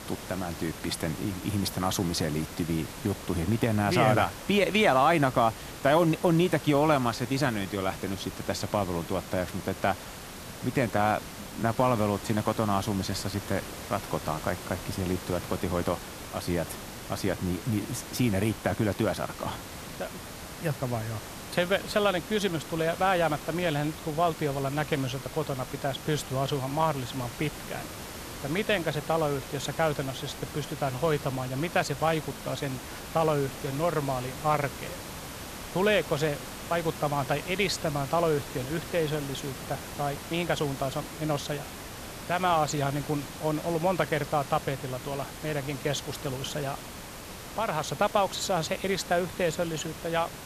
tämän tyyppisten ihmisten asumiseen liittyviin juttuihin. Miten nämä Vielä. saadaan? Vielä ainakaan, tai on, on niitäkin jo olemassa, että isännöinti on lähtenyt sitten tässä palvelun mutta että miten tämä, nämä palvelut siinä kotona asumisessa sitten ratkotaan, kaikki, kaikki siihen liittyvät kotihoitoasiat, asiat, niin, niin siinä riittää kyllä työsarkaa. Jatka vaan, joo. Se, sellainen kysymys tulee vääjäämättä mieleen, nyt kun valtiovallan näkemys, että kotona pitäisi pystyä asumaan mahdollisimman pitkään. Että miten se taloyhtiössä käytännössä sitten pystytään hoitamaan ja mitä se vaikuttaa sen taloyhtiön normaaliin arkeen? Tuleeko se vaikuttamaan tai edistämään taloyhtiön yhteisöllisyyttä tai mihinkä suuntaan se on menossa? Ja tämä asia niin on ollut monta kertaa tapetilla tuolla meidänkin keskusteluissa ja parhaassa tapauksessa se edistää yhteisöllisyyttä ja